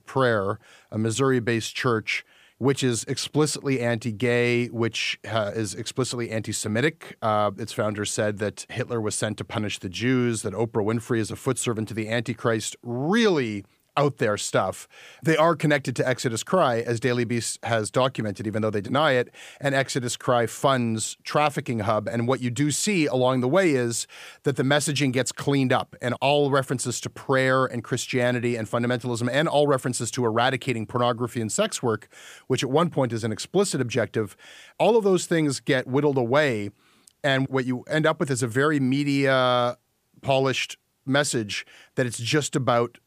prayer a missouri-based church which is explicitly anti-gay which uh, is explicitly anti-semitic uh, its founder said that hitler was sent to punish the jews that oprah winfrey is a foot-servant to the antichrist really out there stuff. They are connected to Exodus Cry as Daily Beast has documented even though they deny it, and Exodus Cry funds trafficking hub and what you do see along the way is that the messaging gets cleaned up and all references to prayer and Christianity and fundamentalism and all references to eradicating pornography and sex work, which at one point is an explicit objective, all of those things get whittled away and what you end up with is a very media polished Message that it's just about